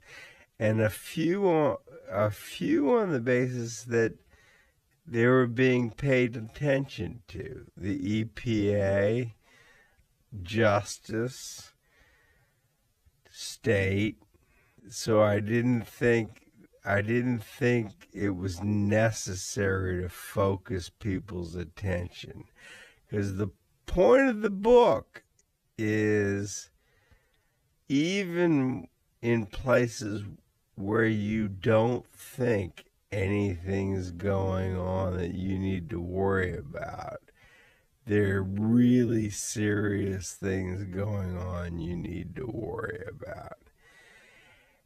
and a few, a few on the basis that they were being paid attention to. The EPA, Justice, State. So I didn't think I didn't think it was necessary to focus people's attention because the point of the book is. Even in places where you don't think anything's going on that you need to worry about, there are really serious things going on you need to worry about.